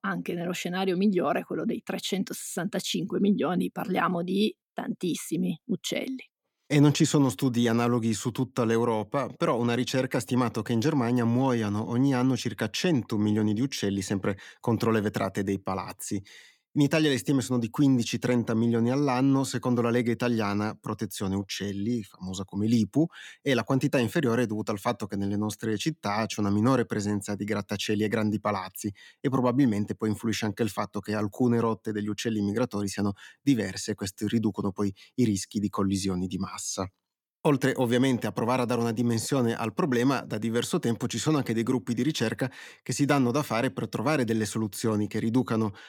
anche nello scenario migliore, quello dei 365 milioni, parliamo di tantissimi uccelli. E non ci sono studi analoghi su tutta l'Europa, però una ricerca ha stimato che in Germania muoiano ogni anno circa 100 milioni di uccelli sempre contro le vetrate dei palazzi. In Italia le stime sono di 15-30 milioni all'anno, secondo la Lega Italiana Protezione Uccelli, famosa come l'IPU, e la quantità inferiore è dovuta al fatto che nelle nostre città c'è una minore presenza di grattacieli e grandi palazzi, e probabilmente poi influisce anche il fatto che alcune rotte degli uccelli migratori siano diverse, e queste riducono poi i rischi di collisioni di massa. Oltre ovviamente a provare a dare una dimensione al problema, da diverso tempo ci sono anche dei gruppi di ricerca che si danno da fare per trovare delle soluzioni che riducano